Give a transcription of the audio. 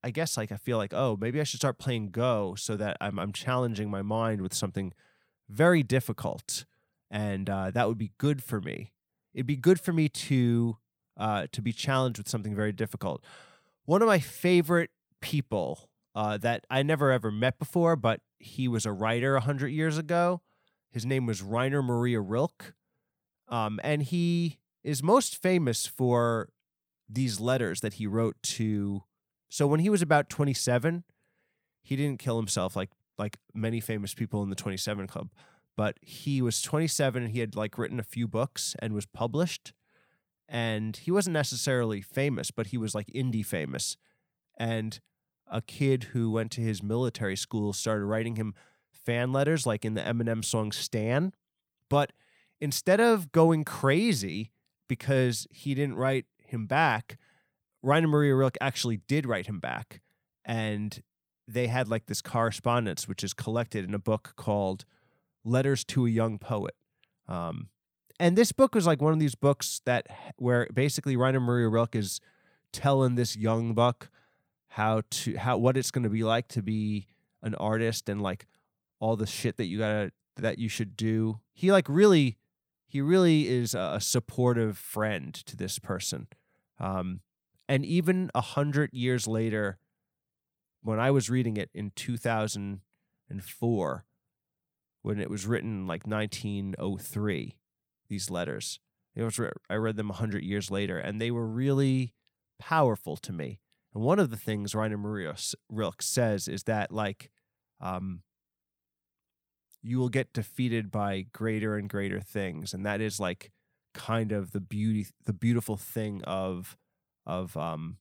I guess like I feel like, oh, maybe I should start playing go so that i'm I'm challenging my mind with something very difficult. And uh, that would be good for me. It'd be good for me to, uh, to be challenged with something very difficult. One of my favorite people uh, that I never, ever met before, but he was a writer a hundred years ago. His name was Reiner Maria Rilke. Um, and he is most famous for these letters that he wrote to... So when he was about 27, he didn't kill himself. Like, like many famous people in the 27 club but he was 27 and he had like written a few books and was published and he wasn't necessarily famous but he was like indie famous and a kid who went to his military school started writing him fan letters like in the Eminem song Stan but instead of going crazy because he didn't write him back Ryan and Maria Rilke actually did write him back and they had like this correspondence, which is collected in a book called Letters to a Young Poet. Um, and this book is like one of these books that where basically Rainer Maria Rilke is telling this young buck how to, how, what it's going to be like to be an artist and like all the shit that you gotta, that you should do. He like really, he really is a supportive friend to this person. Um, and even a hundred years later, when i was reading it in 2004 when it was written like 1903 these letters it was, i read them 100 years later and they were really powerful to me and one of the things rainer maria rilke says is that like um, you will get defeated by greater and greater things and that is like kind of the beauty the beautiful thing of of um,